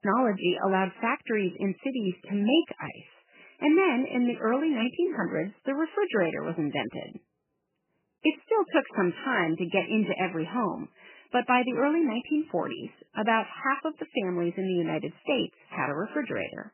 allowed factories in cities to make ice, and then, in the early 1900s, the refrigerator was invented. It still took some time to get into every home, but by the early 1940s, about half of the families in the United States had a refrigerator.